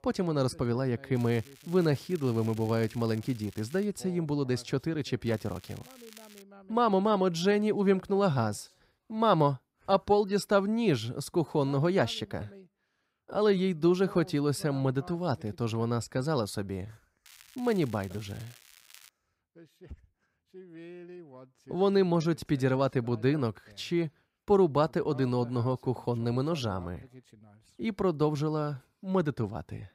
Потім вона розповіла, якими винахідливими бувають маленькі діти. Здається, їм було десь 4 чи 5 років. Мамо, мамо, Джені увімкнула газ. Мамо, а пол дістав ніж з кухонного ящика. Але їй дуже хотілося медитувати, тож вона сказала собі: мені байдуже. Вони можуть підірвати будинок чи порубати один одного кухонними ножами і продовжила медитувати?